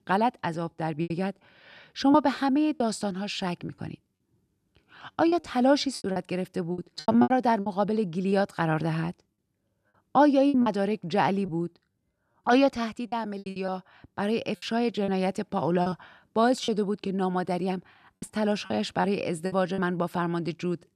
غلط از آب در بیاید شما به همه داستان ها شک می کنید. آیا تلاشی صورت گرفته بود تا مرا در مقابل گلیاد قرار دهد؟ آیا این مدارک جعلی بود؟ آیا تهدید عملیدیا برای افشای جنایت پاولا باعث شده بود که نامادریم از تلاشهایش برای ازدواج من با فرمانده جود